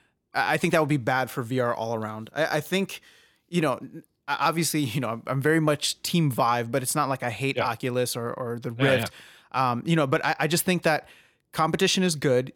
I think that would be bad for VR all around. I, I think you know, obviously, you know, I'm, I'm very much Team Vive, but it's not like I hate yeah. Oculus or or the Rift. Yeah, yeah. Um, you know, but I, I just think that competition is good.